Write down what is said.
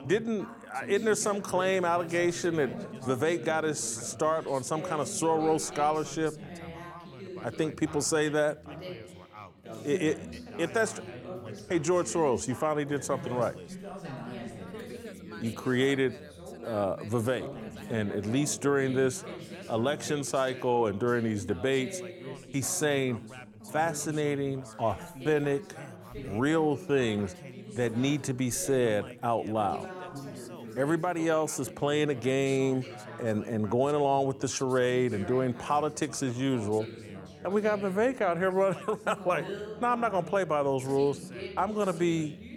didn't isn't there some claim allegation that vivek got his start on some kind of soros scholarship i think people say that it, it, if that's tr- hey George Soros, you finally did something right. You created uh, Vivek, and at least during this election cycle and during these debates, he's saying fascinating, authentic, real things that need to be said out loud. Everybody else is playing a game and and going along with the charade and doing politics as usual, and we got Vivek out here running around like. No, I'm not gonna play by those rules. I'm gonna be